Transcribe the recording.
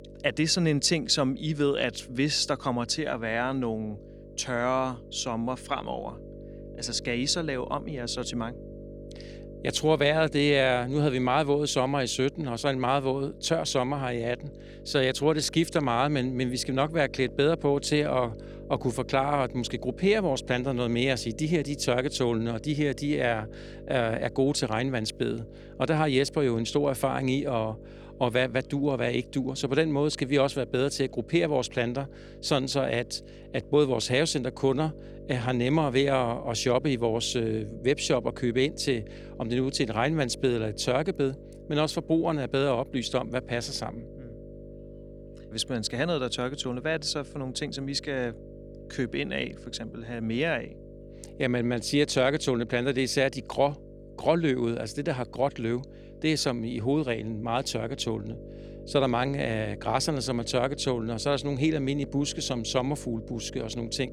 er det sådan en ting, som I ved, at hvis der kommer til at være nogle tørre sommer fremover, altså skal I så lave om i jeres sortiment? Jeg tror, at det er... Nu havde vi meget våd sommer i 17, og så en meget våd, tør sommer her i 18, Så jeg tror, det skifter meget, men, men vi skal nok være klædt bedre på til at og kunne forklare og måske gruppere vores planter noget mere og sige, de her de er tørketålende, og de her de er, er, er gode til regnvandsbed. Og der har Jesper jo en stor erfaring i at hvad, duer dur og hvad, hvad, durer, hvad ikke dur. Så på den måde skal vi også være bedre til at gruppere vores planter, sådan så at, at både vores havecenterkunder kunder har nemmere ved at, shoppe i vores webshop og købe ind til, om det nu til et regnvandsbed eller et tørkebed, men også forbrugerne er bedre oplyst om, hvad passer sammen. Mm. Hvis man skal have noget, der er hvad er det så for nogle ting, som vi skal købe ind af, for eksempel have mere af? Jamen, man siger, at tørketålende planter, det er især de grå, gråløvede. altså det, der har gråt løv, det er som i hovedreglen meget tørketålende. Så er der mange af græsserne, som er tørketålende, og så er der sådan nogle helt almindelige buske, som sommerfuglebuske og sådan nogle